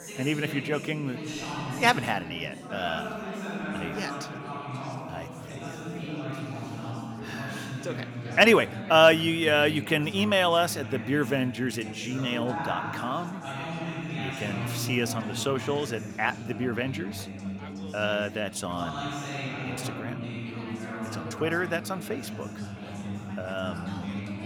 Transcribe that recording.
And even if you're joking, we haven't had any yet. Uh, I, yet. I, I yeah, yeah. It's okay. anyway, uh, you, uh, you can email us at the at gmail dot com. You can see us on the socials at, at the @thebeervengers. Uh, that's on Instagram. It's on Twitter. That's on Facebook. Um,